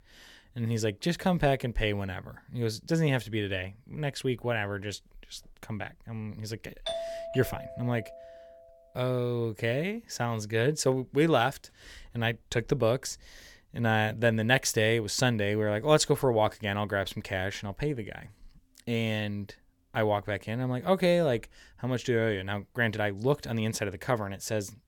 And he's like, just come back and pay whenever. He goes, doesn't even have to be today, next week, whatever. Just, just come back. And he's like, you're fine. And I'm like, okay, sounds good. So we left, and I took the books. And I, then the next day, it was Sunday. we were like, well, let's go for a walk again. I'll grab some cash and I'll pay the guy. And I walk back in. And I'm like, okay, like, how much do I owe you? Now, granted, I looked on the inside of the cover and it says